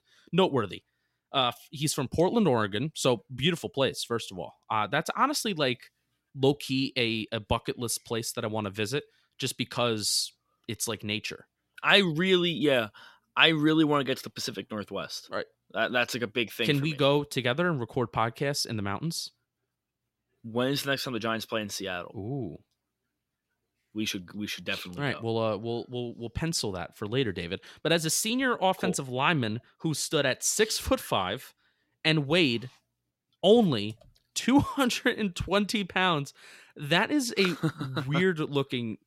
noteworthy uh he's from Portland Oregon so beautiful place first of all uh that's honestly like Low key, a a bucket list place that I want to visit just because it's like nature. I really, yeah, I really want to get to the Pacific Northwest. Right, that, that's like a big thing. Can for we me. go together and record podcasts in the mountains? When is the next time the Giants play in Seattle? Ooh, we should we should definitely. All right, go. We'll, uh, we'll we'll we'll pencil that for later, David. But as a senior offensive cool. lineman who stood at six foot five and weighed only. 220 pounds, that is a weird-looking...